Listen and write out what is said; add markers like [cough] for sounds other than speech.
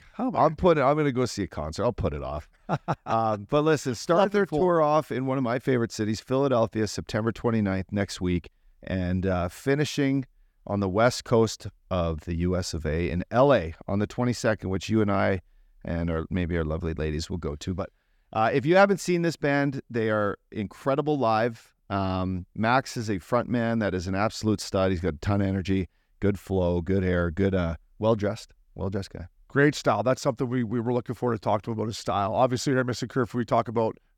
oh I'm putting. I'm going to go see a concert. I'll put it off. [laughs] uh, but listen, start their before. tour off in one of my favorite cities, Philadelphia, September 29th next week, and uh, finishing on the west coast of the U.S. of A. in L.A. on the 22nd, which you and I and or maybe our lovely ladies will go to. But uh, if you haven't seen this band, they are incredible live um max is a front man that is an absolute stud. he's got a ton of energy good flow good hair good uh well dressed well dressed guy great style that's something we, we were looking forward to talk to him about his style obviously here at Mr Curry, if we talk about